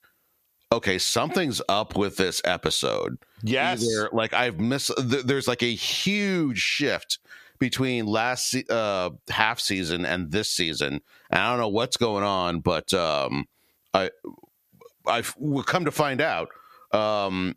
okay, something's up with this episode. Yes. Either, like I've missed, th- there's like a huge shift between last, uh, half season and this season. And I don't know what's going on, but, um, I, I will come to find out, um,